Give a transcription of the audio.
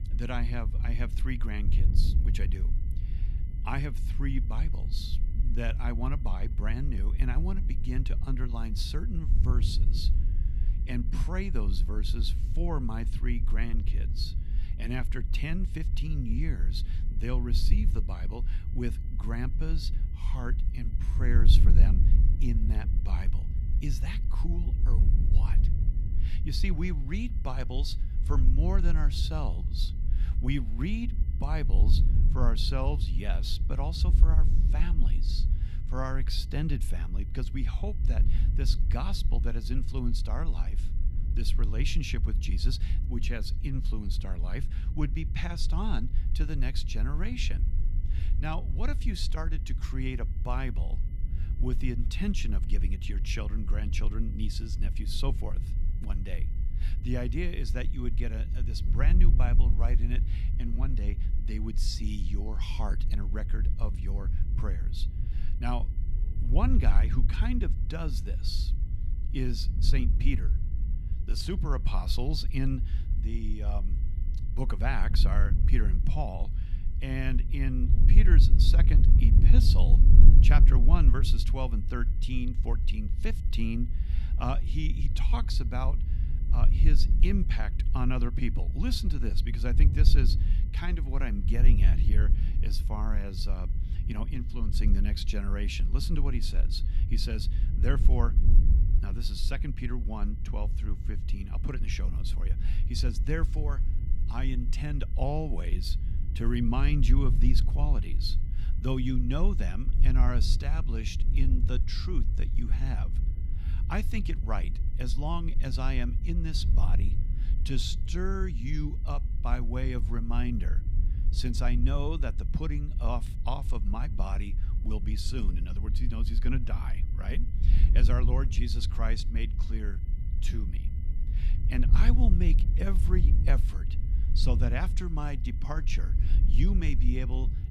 that I, have, I have three grandkids, which I do. I have three Bibles that I want to buy brand new, and I want to begin to underline certain verses and pray those verses for my three grandkids. And after 10, 15 years, they'll receive the Bible with grandpa's heart and prayers for them in that Bible. Is that cool or what? You see, we read Bibles for more than ourselves, we read Bibles for ourselves yes but also for our families for our extended family because we hope that this gospel that has influenced our life this relationship with Jesus which has influenced our life would be passed on to the next generation now what if you started to create a bible with the intention of giving it to your children grandchildren nieces nephews so forth one day the idea is that you would get a, a, this brand new Bible right in it, and one day they would see your heart and a record of your prayers. Now, one guy who kind of does this is St. Peter. The super apostles in the um, book of Acts are Peter and Paul. And in Peter's second epistle, chapter 1, verses 12 and 13, 14, 15, uh, he, he talks about. Uh, his impact on other people listen to this because i think this is kind of what i'm getting at here as far as uh, you know influencing the next generation listen to what he says he says therefore now this is 2 peter 1 12 through 15 i'll put it in the show notes for you he says therefore i intend always to remind you of these qualities though you know them and are established in the truth that you have i think it right. As long as I am in this body, to stir you up by way of reminder, since I know that the putting off, off of my body will be soon. In other words, he knows he's going to die, right? As our Lord Jesus Christ made clear to me. And I will make every effort so that after my departure, you may be able